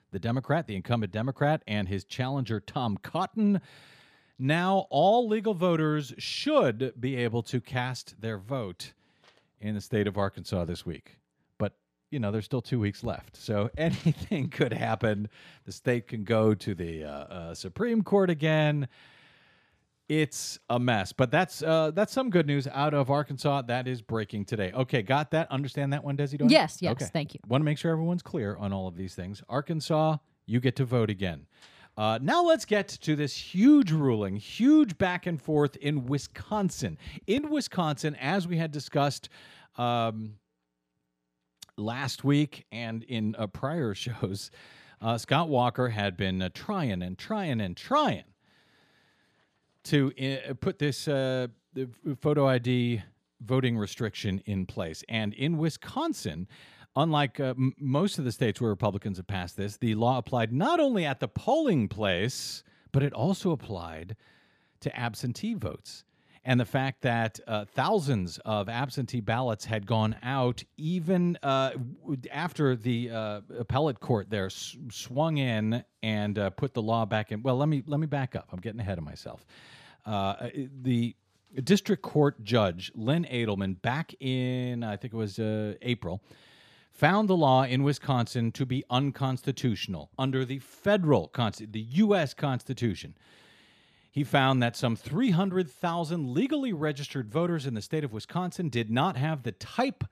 the Democrat, the incumbent Democrat, and his challenger, Tom Cotton, now all legal voters should be able to cast their vote in the state of Arkansas this week. You know, there's still two weeks left, so anything could happen. The state can go to the uh, uh, Supreme Court again. It's a mess, but that's uh, that's some good news out of Arkansas that is breaking today. Okay, got that. Understand that one, Desi? yes, yes. Okay. Thank you. Want to make sure everyone's clear on all of these things, Arkansas? You get to vote again. Uh, now let's get to this huge ruling, huge back and forth in Wisconsin. In Wisconsin, as we had discussed. Um, Last week and in uh, prior shows, uh, Scott Walker had been uh, trying and trying and trying to put this uh, photo ID voting restriction in place. And in Wisconsin, unlike uh, most of the states where Republicans have passed this, the law applied not only at the polling place, but it also applied to absentee votes. And the fact that uh, thousands of absentee ballots had gone out, even uh, after the uh, appellate court there swung in and uh, put the law back in. Well, let me let me back up. I'm getting ahead of myself. Uh, the district court judge, Lynn Edelman, back in I think it was uh, April, found the law in Wisconsin to be unconstitutional under the federal the U.S. Constitution. He found that some 300,000 legally registered voters in the state of Wisconsin did not have the type,